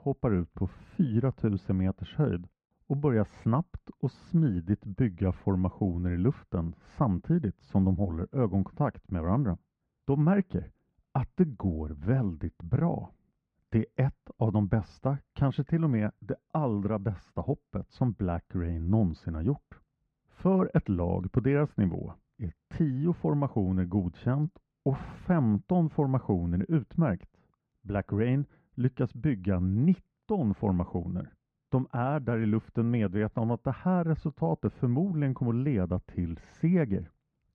hoppar ut på 4000 meters höjd och börjar snabbt och smidigt bygga formationer i luften samtidigt som de håller ögonkontakt med varandra. De märker att det går väldigt bra. Det är ett av de bästa, kanske till och med det allra bästa hoppet som Black Rain någonsin har gjort. För ett lag på deras nivå är 10 formationer godkänt och 15 formationer utmärkt. Black Rain lyckas bygga 19 formationer. De är där i luften medvetna om att det här resultatet förmodligen kommer att leda till seger.